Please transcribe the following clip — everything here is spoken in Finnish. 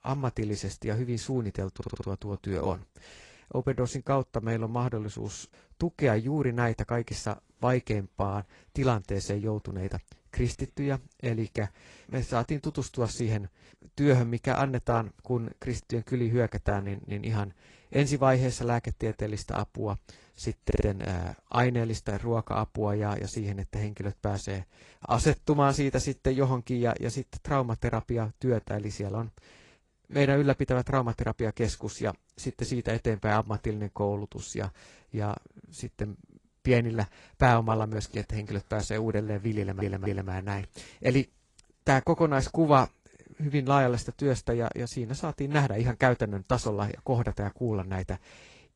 ammatillisesti ja hyvin suunniteltua tuo työ on. Opendoorsin kautta meillä on mahdollisuus tukea juuri näitä kaikissa vaikeimpaan tilanteeseen joutuneita kristittyjä. Eli me saatiin tutustua siihen työhön, mikä annetaan, kun kristittyjen kyli hyökätään, niin, niin ihan ensi vaiheessa lääketieteellistä apua, sitten ää, aineellista ruoka-apua ja, ja siihen, että henkilöt pääsee asettumaan siitä sitten johonkin. Ja, ja sitten traumaterapiatyötä, työtä, eli siellä on. Meidän ylläpitävä traumaterapiakeskus ja sitten siitä eteenpäin ammatillinen koulutus ja, ja sitten pienillä pääomalla myöskin, että henkilöt pääsee uudelleen viljelemään näin. Eli tämä kokonaiskuva hyvin laajallista työstä ja, ja siinä saatiin nähdä ihan käytännön tasolla ja kohdata ja kuulla näitä